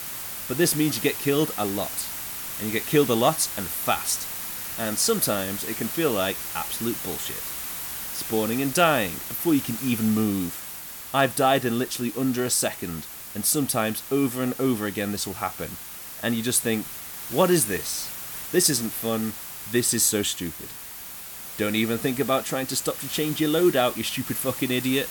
But this means you get killed a lot. And you get killed a lot and fast. And sometimes it can feel like absolute bullshit. Spawning and dying before you can even move. I've died in literally under a second, and sometimes over and over again this will happen. And you just think, what is this? This isn't fun. This is so stupid. Don't even think about trying to stop to change your loadout, you stupid fucking idiot.